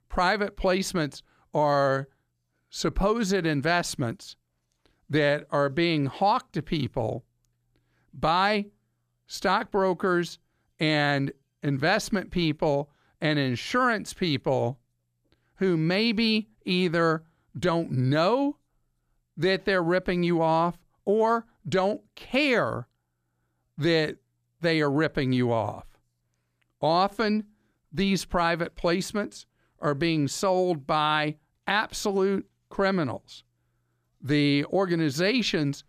Private placements are supposed investments that are being hawked to people by stockbrokers and investment people and insurance people who maybe either don't know that they're ripping you off or don't care that they are ripping you off. Often these private placements. Are being sold by absolute criminals. The organizations